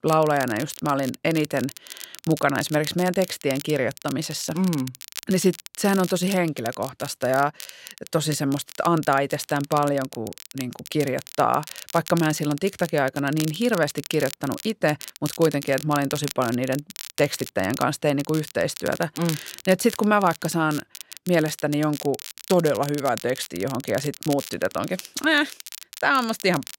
laulajana just mä olin eniten mukana esimerkiksi meidän tekstien kirjoittamisessa, mm. niin sit, sehän on tosi henkilökohtaista ja tosi semmoista, että antaa itsestään paljon, kun niin kuin kirjoittaa. Vaikka mä en silloin TikTokin aikana niin hirveästi kirjoittanut itse, mutta kuitenkin, että mä olin tosi paljon niiden tekstittäjien kanssa, tein niin kuin yhteistyötä. Mm. sitten kun mä vaikka saan mielestäni jonkun todella hyvän tekstin johonkin ja sitten muut onkin... Tämä on musta ihan